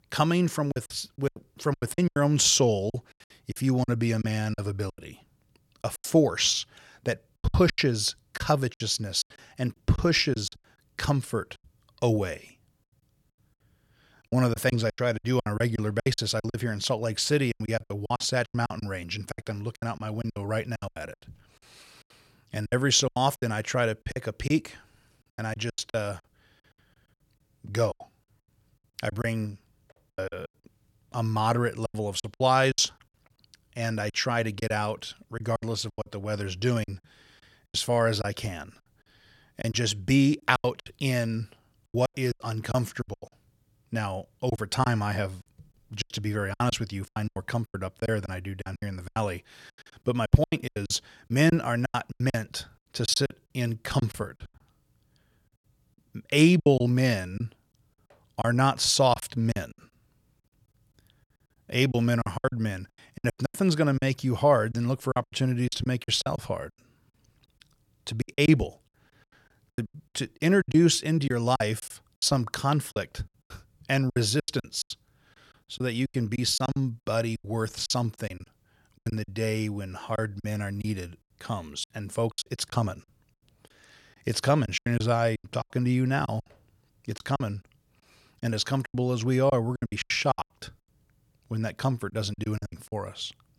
coming from, with, with, from within your own soul if you want to be a man of ability. A force that pushes covetousness and pushes comfort away. One of the things I try to do on a regular basis, I live here in Salt Lake City and we have the Wasatch Mountain Range. In fact, I'm looking out my window right now at it. And every so often, I try to pick a peak and I just uh, go. I bring a, a moderate level of supplies and I try to get out, regardless of what the weather's doing, as far as I can and just be out in what is uncomfortable now over time i have just to be very honest with you find more comfort up there than i do down here in the valley but my point is men are not meant to sit in comfort able men are not soft men able men are hard men and if nothing's going to make you hard then look for opportunities to make yourself hard to be able to, to introduce into your life some conflict and resistance so that you can be somebody worth something when the day when hard men are needed comes and folks it's coming it's coming sure as i'm talking to you now it's coming and as comfortable as we are we're going to be shocked when that comfort doesn't do anything for us